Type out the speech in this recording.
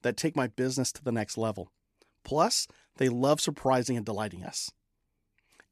that take my business to the next level. Plus, they love surprising and delighting us.